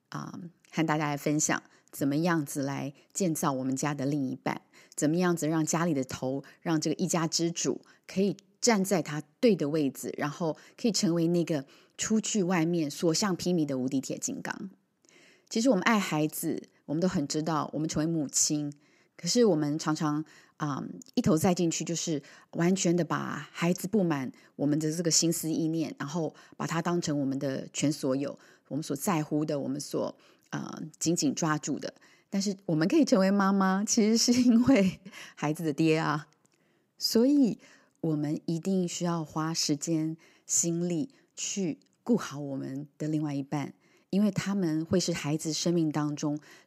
啊、嗯，和大家来分享怎么样子来建造我们家的另一半，怎么样子让家里的头，让这个一家之主可以站在他对的位置，然后可以成为那个出去外面所向披靡的无敌铁金刚。其实我们爱孩子，我们都很知道，我们成为母亲，可是我们常常。啊、um,，一头栽进去就是完全的把孩子不满我们的这个心思意念，然后把它当成我们的全所有，我们所在乎的，我们所、um, 紧紧抓住的。但是我们可以成为妈妈，其实是因为孩子的爹啊，所以我们一定需要花时间心力去顾好我们的另外一半。因为他们会是孩子生命当中